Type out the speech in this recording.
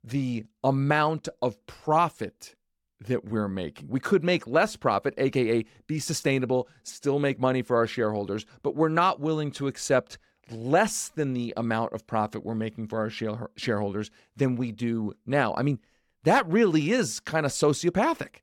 the amount of profit that we're making. We could make less profit, aka be sustainable, still make money for our shareholders, but we're not willing to accept less than the amount of profit we're making for our share- shareholders than we do now. I mean, that really is kind of sociopathic.